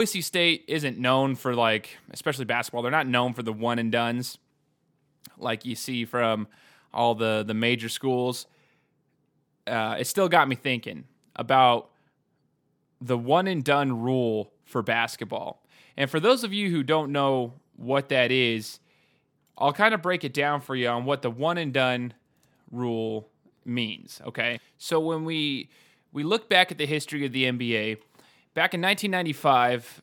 state isn't known for like especially basketball they're not known for the one and duns like you see from all the the major schools. Uh, it still got me thinking about the one and done rule for basketball. And for those of you who don't know what that is, I'll kind of break it down for you on what the one and done rule means. Okay, so when we we look back at the history of the NBA, back in